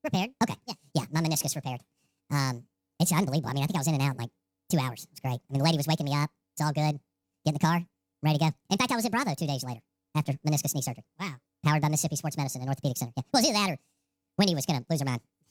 Repaired. Okay. Yeah. Yeah. My meniscus repaired. Um, it's unbelievable. I mean, I think I was in and out in like two hours. It's great. I mean, the lady was waking me up. It's all good. Get in the car. I'm ready to go. In fact, I was at Bravo two days later, after meniscus knee surgery. Wow! Powered by Mississippi Sports Medicine and Orthopedic Center. Yeah. Well, it's either that or Wendy was gonna lose her mind